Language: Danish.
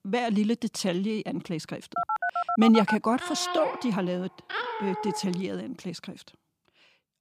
hver lille detalje i anklageskriftet. Men jeg kan godt forstå, at de har lavet et øh, detaljeret anklageskrift.